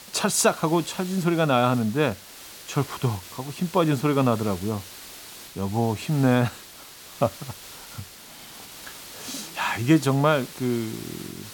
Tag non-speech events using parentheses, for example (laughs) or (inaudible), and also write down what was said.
찰싹하고 찰진 소리가 나야 하는데 철부덕하고 힘 빠진 소리가 나더라고요. 여보 힘내. (laughs) 이게 정말 그